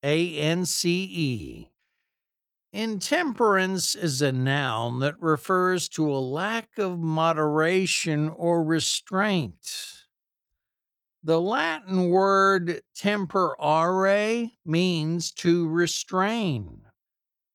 A N C E. Intemperance is a noun that refers to a lack of moderation or restraint. The Latin word temperare means to restrain.